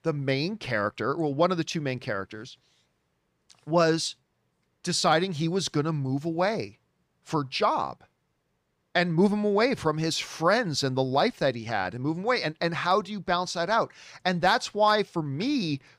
the main character well one of the two main characters, was deciding he was going to move away for job and move him away from his friends and the life that he had and move him away and, and how do you bounce that out and that's why for me